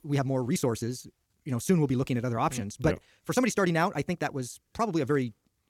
we have more resources you know soon we'll be looking at other options mm-hmm. but yeah. for somebody starting out i think that was probably a very